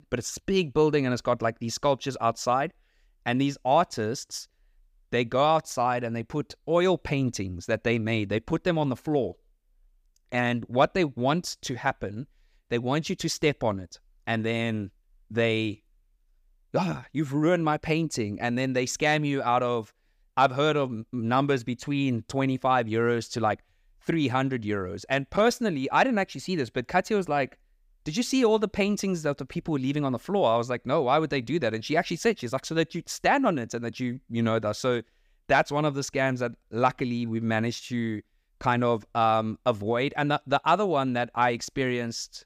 but it's big building and it's got like these sculptures outside and these artists, they go outside and they put oil paintings that they made. They put them on the floor, and what they want to happen, they want you to step on it, and then they, ah, oh, you've ruined my painting. And then they scam you out of, I've heard of numbers between twenty-five euros to like three hundred euros. And personally, I didn't actually see this, but Katya was like. Did you see all the paintings that the people were leaving on the floor? I was like, no, why would they do that? And she actually said, she's like, so that you'd stand on it and that you, you know, that. So that's one of the scams that luckily we managed to kind of um, avoid. And the, the other one that I experienced,